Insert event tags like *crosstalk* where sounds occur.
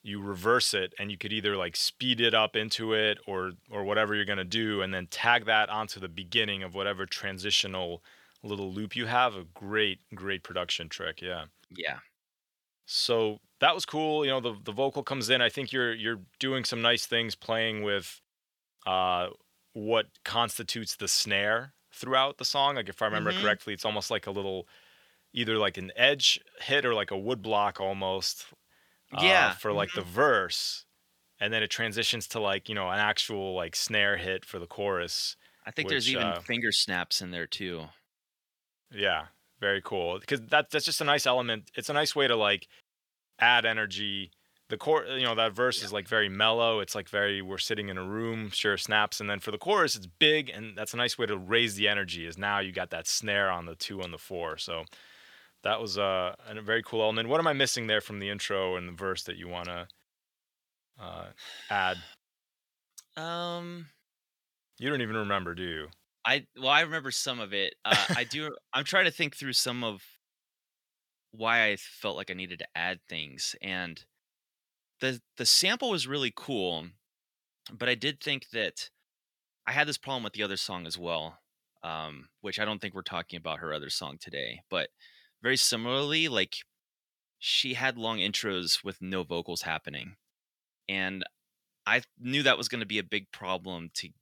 you reverse it and you could either like speed it up into it or or whatever you're going to do and then tag that onto the beginning of whatever transitional little loop you have a great great production trick yeah yeah so that was cool you know the the vocal comes in i think you're you're doing some nice things playing with uh what constitutes the snare throughout the song like if i remember mm-hmm. correctly it's almost like a little either like an edge hit or like a wood block almost uh, yeah for like mm-hmm. the verse and then it transitions to like you know an actual like snare hit for the chorus i think which, there's even uh, finger snaps in there too yeah very cool because that's that's just a nice element it's a nice way to like add energy the chorus you know that verse yeah. is like very mellow it's like very we're sitting in a room sure snaps and then for the chorus it's big and that's a nice way to raise the energy is now you got that snare on the two and the four so that was a, a very cool element what am i missing there from the intro and the verse that you want to uh, add um you don't even remember do you i well i remember some of it uh, *laughs* i do i'm trying to think through some of why i felt like i needed to add things and the, the sample was really cool, but I did think that I had this problem with the other song as well, um, which I don't think we're talking about her other song today. But very similarly, like she had long intros with no vocals happening. And I knew that was going to be a big problem to